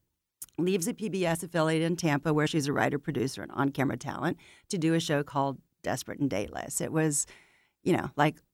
leaves a pbs affiliate in tampa where she's a writer producer and on camera talent to do a show called desperate and dateless it was you know like